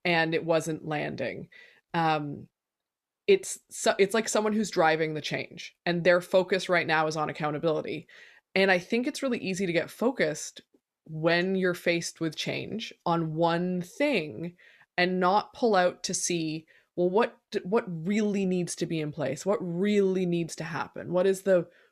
and it wasn't landing um it's so it's like someone who's driving the change and their focus right now is on accountability and i think it's really easy to get focused when you're faced with change on one thing and not pull out to see well what what really needs to be in place what really needs to happen what is the